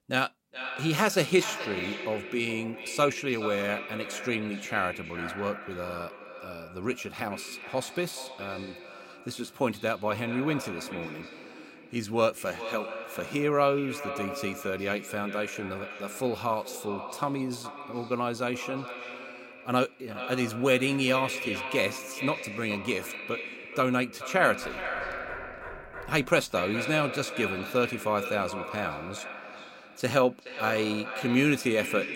Now, he has a history of being socially aware and extremely charitable. He's worked with uh, uh, the Richard House Hospice. Um, this was pointed out by Henry Winter this morning. He's worked for Help for Heroes, the DT38 Foundation, the, the Full Hearts Full Tummies organisation, and at his wedding, he asked his guests not to bring a gift but donate to charity. Hey presto! He's now just given thirty-five thousand pounds. To help a community effort